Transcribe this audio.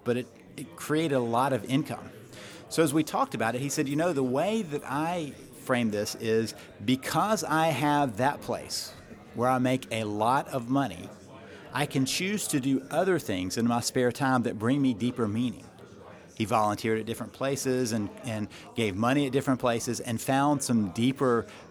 but it. It created a lot of income. So, as we talked about it, he said, You know, the way that I frame this is because I have that place where I make a lot of money, I can choose to do other things in my spare time that bring me deeper meaning. He volunteered at different places and, and gave money at different places and found some deeper